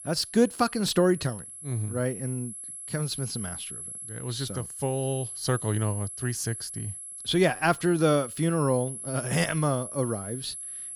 that's good fucking storytelling, mm-hmm. right? And Kevin Smith's a master of it. Yeah, it was just so. a full circle, you know, a three sixty. So yeah, after the funeral, uh, okay. Emma arrives,